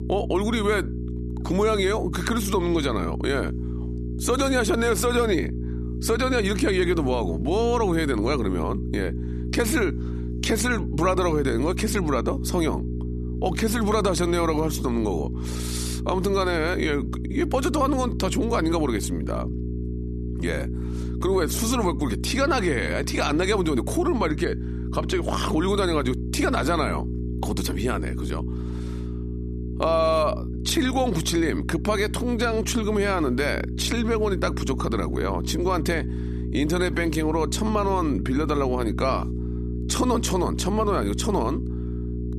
얼굴이 왜그 모양이에요? 그럴 수도 없는 거잖아요, 예. 서전이 하셨네요, 서전이. 서전이가 이렇게 얘기해도 뭐하고, 뭐라고 해야 되는 거야, 그러면. 예. 캐슬, 캐슬 브라더라고 해야 되는 거야? 캐슬 브라더? 성형. 어, 캐슬 브라더 하셨네요라고 할 수도 없는 거고. 아무튼 간에, 예, 이게 예, 뻗다 하는 건다 좋은 거 아닌가 모르겠습니다. 예. 그리고 왜 수술을 받고 이렇게 티가 나게 해? 티가 안 나게 하면 좋은데, 코를 막 이렇게 갑자기 확 올리고 다녀가지고 티가 나잖아요. 그것도 참 희한해, 그죠? 아 7097님 급하게 통장 출금해야 하는데 700원이 딱 부족하더라고요 친구한테 인터넷 뱅킹으로 천만원 빌려달라고 하니까 천원 천원 천만원 아니고 천원